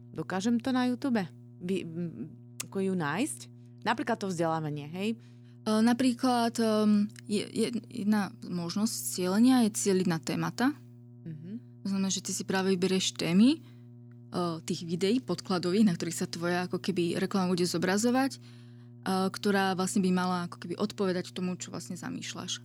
Dokážem to na YouTube? Vy, nájsť? Napríklad to vzdeláme, nie, hej. E, napríklad e, jedna možnosť cieľenia je cieľiť na témata. To mm-hmm. znamená, že ty si práve vyberieš témy e, tých videí podkladových, na ktorých sa tvoja ako keby reklama bude zobrazovať ktorá vlastne by mala ako keby odpovedať tomu, čo vlastne zamýšľaš.